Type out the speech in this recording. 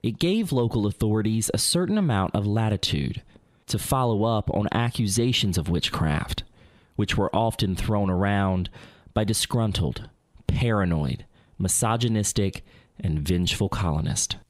it gave local authorities a certain amount of latitude to follow up on accusations of witchcraft, which were often thrown around by disgruntled, paranoid, misogynistic, and vengeful colonists.